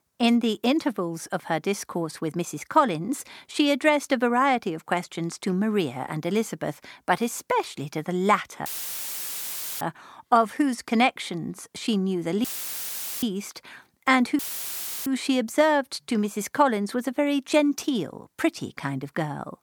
in the intervals of her discourse with mrs collins she addressed a variety of questions to maria and elizabeth but especially to the latter of whose connections she knew the least and who she observed to Mrs. Collins was a very genteel, pretty kind of girl.